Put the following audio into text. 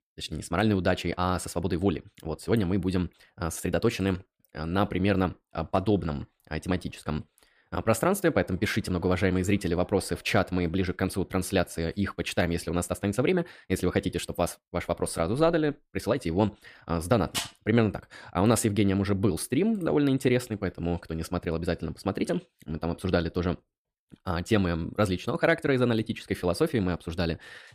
точнее, не с моральной удачей, а со свободой воли. Вот сегодня мы будем сосредоточены на примерно подобном тематическом Пространстве, поэтому пишите, многоуважаемые зрители, вопросы в чат. Мы ближе к концу трансляции их почитаем, если у нас останется время. Если вы хотите, чтобы вас ваш вопрос сразу задали, присылайте его а, с донатом. Примерно так. А у нас с Евгением уже был стрим довольно интересный, поэтому, кто не смотрел, обязательно посмотрите. Мы там обсуждали тоже а, темы различного характера из аналитической философии. Мы обсуждали